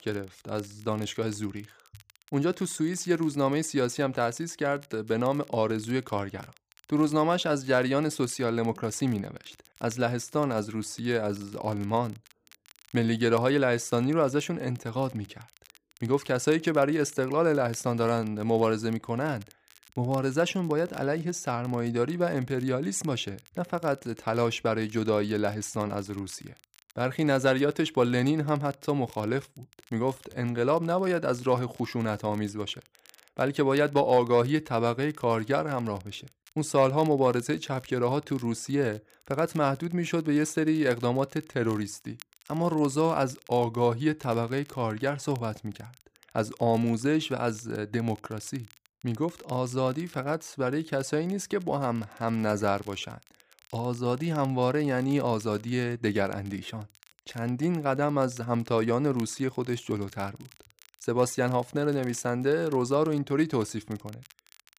گرفت از دانشگاه زوریخ. اونجا تو سوئیس یه روزنامه سیاسی هم تأسیس کرد به نام آرزوی کارگران. تو روزنامهش از جریان سوسیال دموکراسی می از لهستان از روسیه از آلمان ملیگره های لهستانی رو ازشون انتقاد میکرد میگفت کسایی که برای استقلال لهستان دارند مبارزه میکنن مبارزهشون باید علیه سرمایهداری و امپریالیسم باشه نه فقط تلاش برای جدایی لهستان از روسیه برخی نظریاتش با لنین هم حتی مخالف بود میگفت انقلاب نباید از راه خشونت آمیز باشه بلکه باید با آگاهی طبقه کارگر همراه بشه اون سالها مبارزه چپگره تو روسیه فقط محدود میشد به یه سری اقدامات تروریستی اما روزا از آگاهی طبقه کارگر صحبت می کرد. از آموزش و از دموکراسی می گفت آزادی فقط برای کسایی نیست که با هم هم نظر باشند آزادی همواره یعنی آزادی دگر اندیشان چندین قدم از همتایان روسی خودش جلوتر بود سباستین هافنر نویسنده روزا رو اینطوری توصیف میکنه